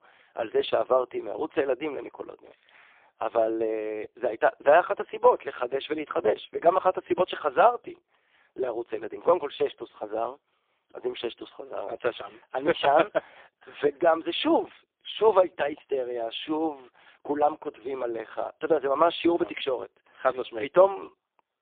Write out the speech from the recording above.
על זה שעברתי מערוץ הילדים לניקולודניה. אבל uh, זה הייתה, זו הייתה אחת הסיבות לחדש ולהתחדש, וגם אחת הסיבות שחזרתי לערוץ הילדים. קודם כל, ששטוס חזר. אז אם ששטוס חזר... אתה שם. אני שם, וגם זה שוב, שוב הייתה היסטריה, שוב כולם כותבים עליך. אתה יודע, זה ממש שיעור נכון. בתקשורת. חד משמעית. פתאום,